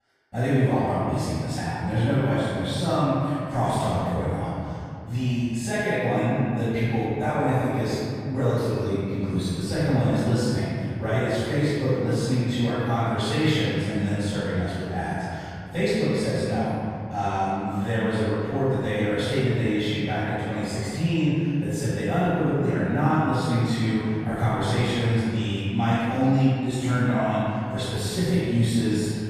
I think we've all probably seen this happen. There's no question there's some crosstalk going on. The second one that people, that one I think is relatively conclusive the second one is listening right is facebook listening to our conversations and then serving us with ads facebook says no um, there was a report that they or a statement they issued back in 2016 that said they unequivocally are not listening to our conversations the mic only is turned on for specific uses